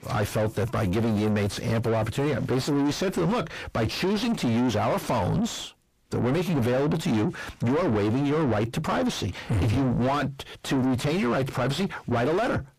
i felt that by giving the inmates ample opportunity, basically we said to them, look, by choosing to use our phones that we're making available to you, you are waiving your right to privacy. Mm-hmm. if you want to retain your right to privacy, write a letter.